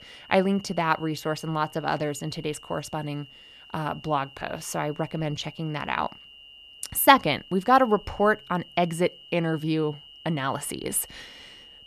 I link to that resource and lots of others in today's corresponding uh, blog post. So I recommend checking that out. Second, we've got a report on exit interview analyses.